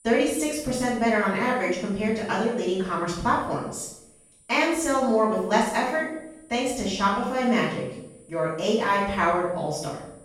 36% better on average compared to other leading commerce platforms, and sell more with less effort thanks to Shopify Magic. Your AI powered all-star.